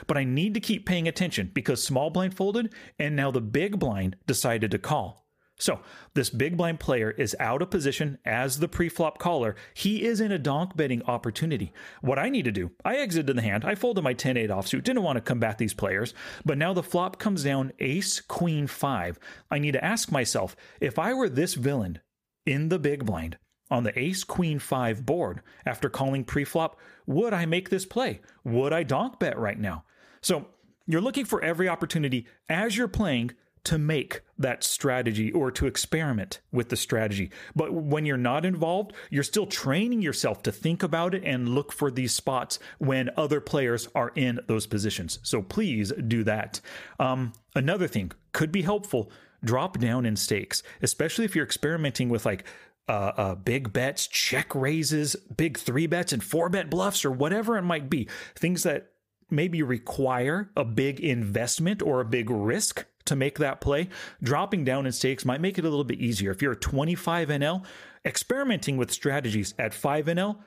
But I need to keep paying attention because small blind folded and now the big blind decided to call. So this big blind player is out of position as the pre-flop caller. He is in a donk betting opportunity. What I need to do? I exited in the hand. I folded my 10 off suit. Didn't want to combat these players. But now the flop comes down ace queen five. I need to ask myself if I were this villain. In the big blind on the ace queen five board after calling preflop, would I make this play? Would I donk bet right now? So you're looking for every opportunity as you're playing to make that strategy or to experiment with the strategy. But when you're not involved, you're still training yourself to think about it and look for these spots when other players are in those positions. So please do that. Um, another thing could be helpful drop down in stakes especially if you're experimenting with like uh, uh big bets check raises big three bets and four bet bluffs or whatever it might be things that maybe require a big investment or a big risk to make that play dropping down in stakes might make it a little bit easier if you're a 25 nl experimenting with strategies at five nl